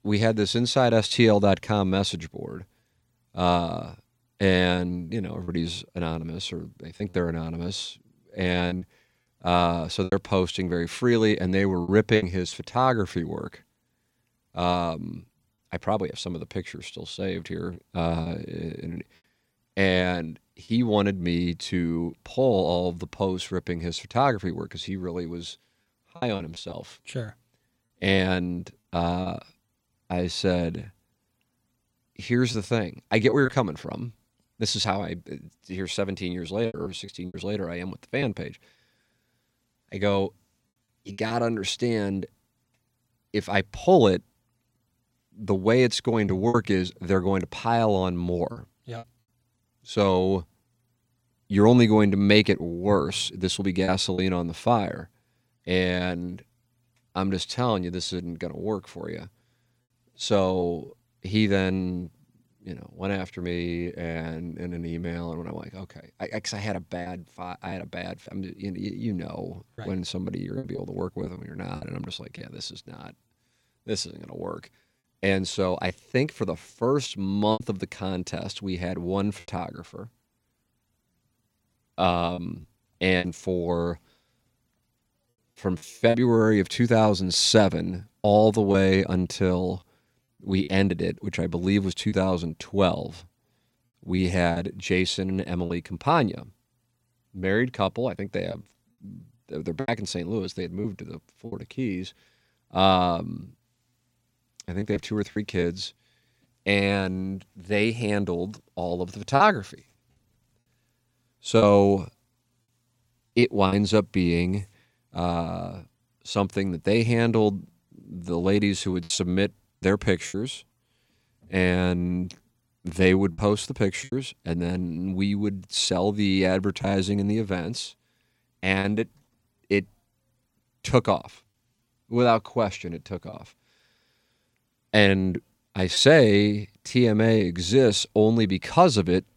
we had this inside STl.com message board, uh, and you know, everybody's anonymous, or they think they're anonymous, and uh, so they're posting very freely, and they were ripping his photography work um, I probably have some of the pictures still saved here. Uh, and he wanted me to pull all of the posts ripping his photography work because he really was high on himself. Sure. And uh, I said, Here's the thing. I get where you're coming from. This is how I, here 17 years later, or 16 years later, I am with the fan page. I go, You got to understand if I pull it, the way it's going to work is they're going to pile on more. Yep. So you're only going to make it worse. This will be gasoline on the fire, and I'm just telling you this isn't going to work for you. So he then, you know, went after me and in an email. And I'm like, okay, because I, I had a bad fight. I had a bad. Fi- I mean, you know, right. when somebody you're going to be able to work with, and when you're not. And I'm just like, yeah, this is not. This isn't going to work and so i think for the first month of the contest we had one photographer um, and for from february of 2007 all the way until we ended it which i believe was 2012 we had jason and emily campagna married couple i think they have they're back in st louis they had moved to the florida keys um, I think they have two or three kids, and they handled all of the photography. So it winds up being uh, something that they handled the ladies who would submit their pictures, and they would post the pictures, and then we would sell the advertising and the events, and it, it took off. Without question, it took off. And I say TMA exists only because of it,